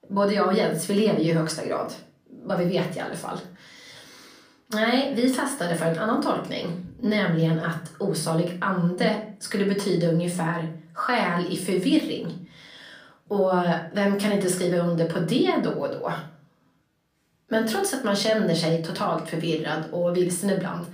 både jag och Jens, vi lever ju i högsta grad. Vad vi vet i alla fall. Nej, vi fastnade för en annan tolkning. Nämligen att osalig ande skulle betyda ungefär själ i förvirring och vem kan inte skriva under på det då och då? Men trots att man känner sig totalt förvirrad och vilsen ibland